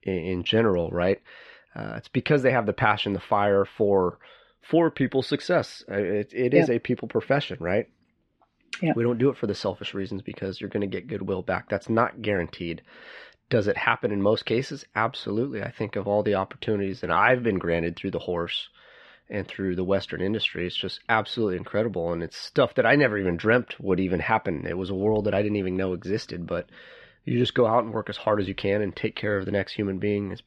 in, in general right uh, it's because they have the passion the fire for for people's success it, it is yeah. a people profession right yeah. we don't do it for the selfish reasons because you're going to get goodwill back that's not guaranteed does it happen in most cases absolutely i think of all the opportunities that i've been granted through the horse and through the western industry it's just absolutely incredible and it's stuff that i never even dreamt would even happen it was a world that i didn't even know existed but you just go out and work as hard as you can and take care of the next human being as